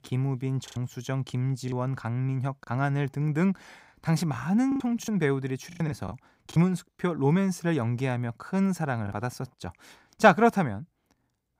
김우빈, 정수정, 김지원, 강민혁, 강한을 등등 당시 많은 청춘 배우들이 출연해서 김은숙표 로맨스를 연기하며 큰 사랑을 받았었죠. 자 그렇다면